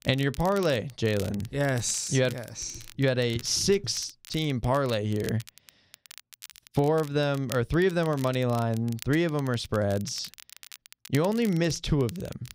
And your parlay, Jalen? Yes. You had yes. you had a six team parlay here. Four of them, or three of them, are money line. Three of them are spreads. You only missed two of them.